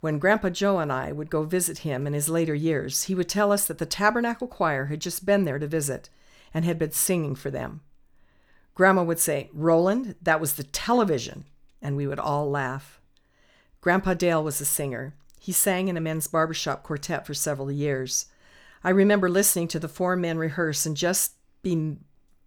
When Grandpa Joe and I would go visit him in his later years, he would tell us that the Tabernacle Choir had just been there to visit and had been singing for them. Grandma would say, Roland, that was the television! And we would all laugh. Grandpa Dale was a singer. He sang in a men's barbershop quartet for several years. I remember listening to the four men rehearse and just be